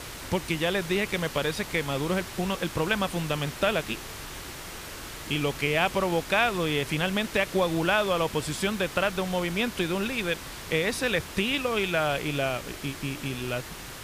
Porque ya les dije que me parece que Maduro es el, uno, el problema fundamental aquí. Y lo que ha provocado y finalmente ha coagulado a la oposición detrás de un movimiento y de un líder es el estilo y la y la, y, y, y la